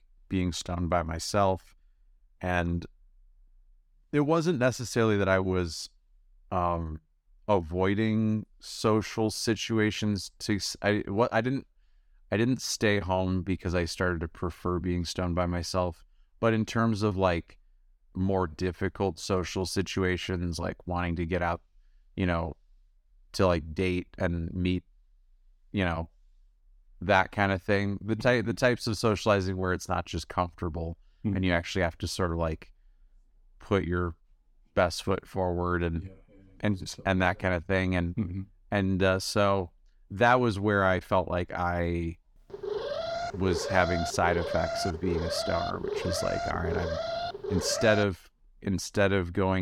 being stoned by myself and it wasn't necessarily that i was um avoiding social situations to i what i didn't i didn't stay home because i started to prefer being stoned by myself but in terms of like more difficult social situations, like wanting to get out, you know, to like date and meet, you know, that kind of thing. The type, mm-hmm. the types of socializing where it's not just comfortable, mm-hmm. and you actually have to sort of like put your best foot forward, and yeah, and and, so and that kind of thing. And mm-hmm. and uh, so that was where I felt like I was having side effects of being a stoner, which was like, all right, I'm instead of instead of